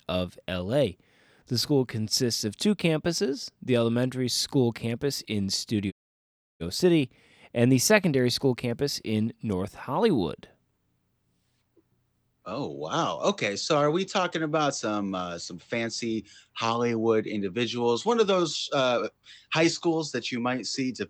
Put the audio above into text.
of LA. The school consists of two campuses the elementary school campus in Studio City and the secondary school campus in North Hollywood. Oh wow! Okay, so are we talking about some uh, some fancy Hollywood individuals? One of those uh, high schools that you might see